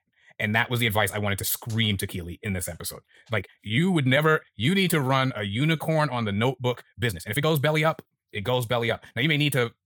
and that was the advice I wanted to scream to Keely in this episode. Like you would never, you need to run a unicorn on the notebook business, and if it goes belly up, it goes belly up. Now you may need to.